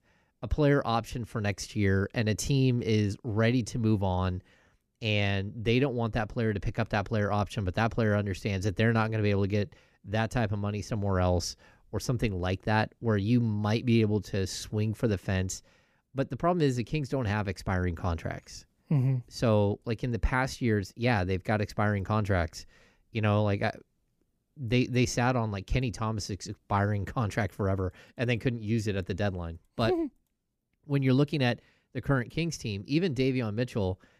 a player option for next year and a team is ready to move on and they don't want that player to pick up that player option but that player understands that they're not going to be able to get that type of money somewhere else or something like that where you might be able to swing for the fence but the problem is the kings don't have expiring contracts Mm-hmm. so like in the past years yeah they've got expiring contracts you know like I, they they sat on like kenny Thomas' expiring contract forever and then couldn't use it at the deadline but mm-hmm. when you're looking at the current kings team even davion mitchell